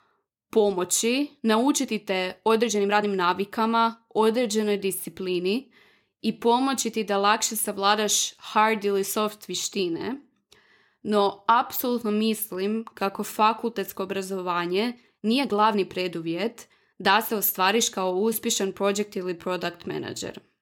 pomoći, naučiti te određenim radnim navikama, određenoj disciplini i pomoći ti da lakše savladaš hard ili soft vištine, no apsolutno mislim kako fakultetsko obrazovanje nije glavni preduvjet da se ostvariš kao uspješan project ili product manager.